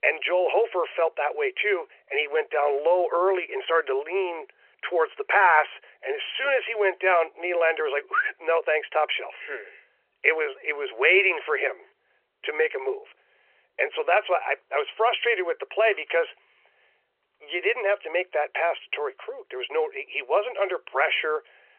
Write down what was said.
And Joel Hofer felt that way too, and he went down low early and started to lean. Towards the pass, and as soon as he went down, Nealander was like, "No thanks, top shelf." Hmm. It was it was waiting for him to make a move, and so that's why I, I was frustrated with the play because you didn't have to make that pass to Tori Krug. There was no he, he wasn't under pressure.